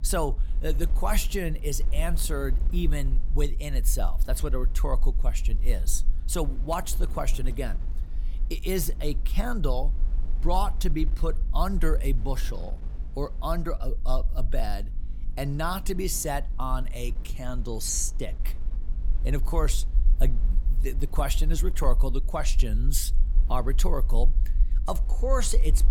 So, the question is answered even within itself. That's what a rhetorical question is. So, watch the question again Is a candle brought to be put under a bushel or under a, a, a bed and not to be set on a candlestick? And of course, a, the, the question is rhetorical, the questions are rhetorical. Of course, it's